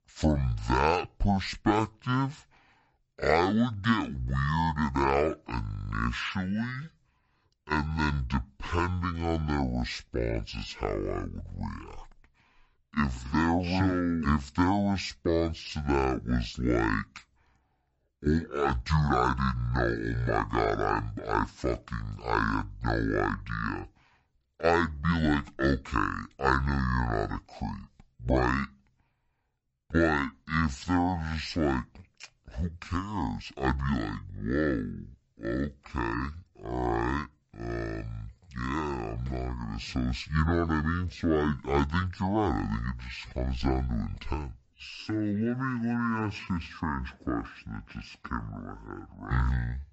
from that perspective i would get weirded out initially and then depending on their response is how i would react if right. their so, if their response to that was like oh uh, dude i didn't know oh my god i'm i fucking i had no idea i'd be like okay i know you're not a creep right but if they're just like, who cares? I'd be like, whoa, okay, all right, um, yeah, I'm not gonna so. You know what I mean? So I, I, think you're right. I think it just comes down to intent. So let me let me ask you a strange question that just came to my head. Right?